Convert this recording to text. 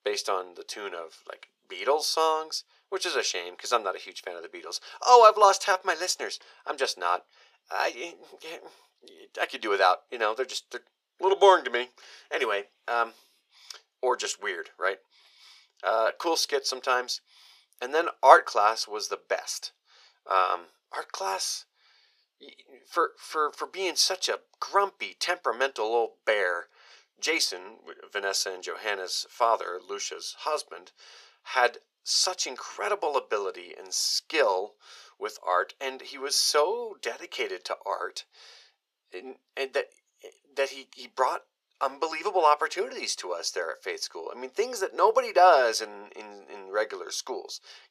based on the tune of like Beatles songs, which is a shame because I'm not a huge fan of the Beatles. Oh, I've lost half my listeners. I'm just not. I. Yeah. I could do without. You know, they're just they're a little boring to me. Anyway, um, or just weird, right? Uh, cool skits sometimes, and then art class was the best. Um, art class, for for for being such a grumpy, temperamental old bear, Jason, Vanessa, and Johanna's father, Lucia's husband, had such incredible ability and skill with art, and he was so dedicated to art. And, and that that he, he brought unbelievable opportunities to us there at faith school. I mean, things that nobody does in, in, in regular schools,